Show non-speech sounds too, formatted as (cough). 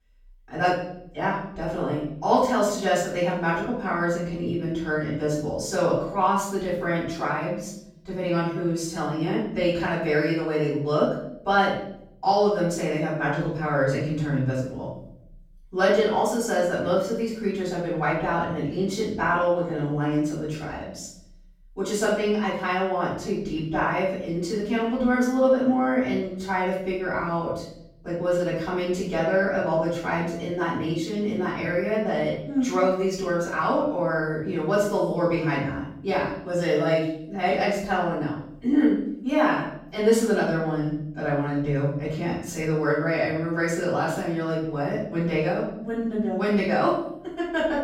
I thought yeah, definitely. All tales suggest that they have magical powers and can even turn invisible. So across the different tribes, depending on who's telling it, they kind of vary in the way they look, but all of them say they have magical powers and can turn invisible legend also says that most of these creatures have been wiped out in an ancient battle with an alliance of the tribes which is something i kind of want to deep dive into the cannibal dwarves a little bit more and try to figure out like was it a coming together of all the tribes in that nation in that area that hmm. drove these dwarves out or you know what's the lore behind that yeah was it like i, I just kind of want to know (clears throat) yeah and this is another one that i wanted to do i can't say the word right i reversed I it last time and you're like what wendigo wendigo wendigo